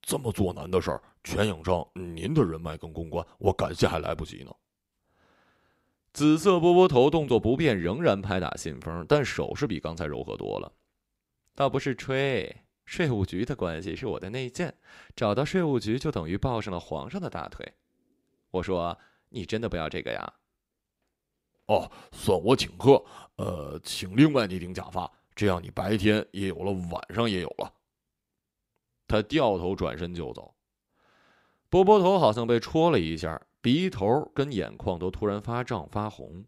这么做难的事儿，全影生，您的人脉跟公关，我感谢还来不及呢。紫色波波头动作不变，仍然拍打信封，但手是比刚才柔和多了。倒不是吹，税务局的关系是我的内线，找到税务局就等于抱上了皇上的大腿。我说，你真的不要这个呀？哦，算我请客，呃，请另外那顶假发，这样你白天也有了，晚上也有了。他掉头转身就走，波波头好像被戳了一下，鼻头跟眼眶都突然发胀发红